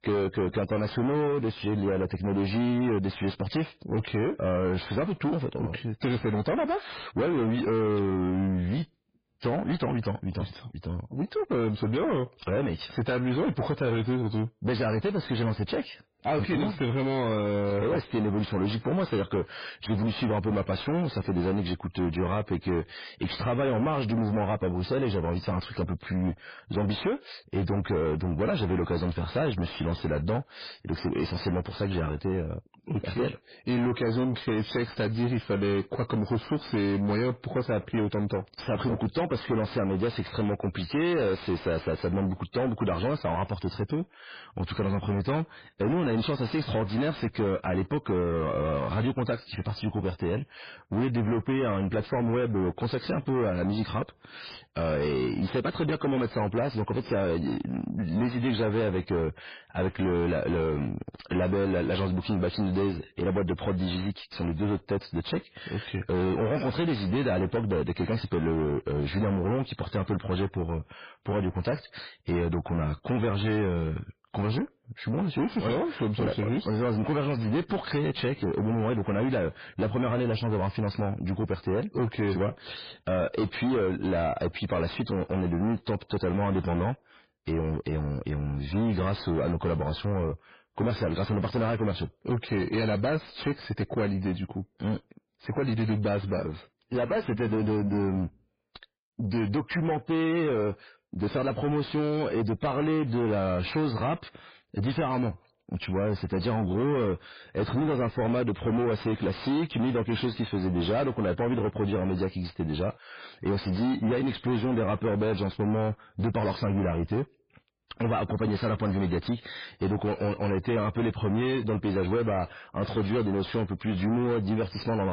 que, que qu'internationaux, des sujets liés à la technologie, des sujets sportifs. Ok. Euh, je faisais un peu de tout en, en fait. Tu okay. T'es resté longtemps là-bas Ouais, oui, euh, huit. Euh, 8 ans, 8 ans, 8 ans. 8 ans, 8 ans. 8 ans, ans. ans. ans bah, c'est bien, Ouais, mec. C'était amusant, et pourquoi t'as arrêté, surtout? Ben, j'ai arrêté parce que j'ai lancé check. Ah donc ok donc c'était vraiment euh, et fait... ouais c'était une évolution logique pour moi c'est à dire que j'ai voulu suivre un peu ma passion ça fait des années que j'écoute euh, du rap et que et que je travaille en marge du mouvement rap à Bruxelles et que j'avais envie de faire un truc un peu plus ambitieux et donc euh, donc voilà j'avais l'occasion de faire ça et je me suis lancé là dedans et donc c'est essentiellement pour ça que j'ai arrêté euh, okay. RTL et l'occasion de créer Check c'est à dire il fallait quoi comme ressources et moyens pourquoi ça a pris autant de temps ça a pris enfin. beaucoup de temps parce que lancer un média c'est extrêmement compliqué c'est ça, ça ça demande beaucoup de temps beaucoup d'argent et ça en rapporte très peu en tout cas dans un premier temps et nous on a une chance assez extraordinaire c'est que à l'époque euh, Radio Contact qui fait partie du groupe RTL voulait développer hein, une plateforme web consacrée un peu à la musique rap euh, et ils ne savaient pas très bien comment mettre ça en place donc en fait c'est, euh, les idées que j'avais avec euh, avec le, la, le label l'agence Booking Back in the Days et la boîte de prod Digizik qui sont les deux autres têtes de Tchèque okay. euh, ont rencontré des idées à l'époque de, de quelqu'un qui s'appelle euh, Julien Mourlon qui portait un peu le projet pour, pour Radio Contact et euh, donc on a convergé euh, Converger je suis bon là-dessus. Oui, c'est ouais. ça. On, a, c'est a, juste. on est dans une convergence d'idées pour créer Check au bon moment. Et donc, on a eu la, la première année la chance d'avoir un financement du groupe RTL. Okay. tu vois. Euh, et puis, euh, la, et puis par la suite, on, on est devenu tant, totalement indépendant et on, et, on, et on vit grâce à nos collaborations euh, commerciales, grâce à nos partenariats commerciaux. Ok. Et à la base, Tchèque, c'était quoi l'idée du coup mmh. C'est quoi l'idée de base, base La base c'était de, de, de, de documenter. Euh, de faire de la promotion et de parler de la chose rap différemment. Tu vois, c'est-à-dire en gros, euh, être ni dans un format de promo assez classique ni dans quelque chose qui se faisait déjà. Donc on n'avait pas envie de reproduire un média qui existait déjà. Et on s'est dit, il y a une explosion des rappeurs belges en ce moment de par leur singularité. On va accompagner ça d'un point de vue médiatique. Et donc on, on, on était un peu les premiers dans le paysage web à introduire des notions un peu plus d'humour, divertissement dans le